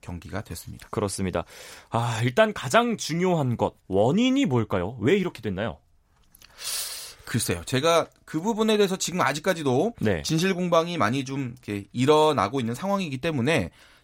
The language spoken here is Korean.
경기가 됐습니다. 그렇습니다. 아, 일단 가장 중요한 것 원인이 뭘까요? 왜 이렇게 됐나요? 글쎄요, 제가 그 부분에 대해서 지금 아직까지도 네. 진실 공방이 많이 좀 이렇게 일어나고 있는 상황이기 때문에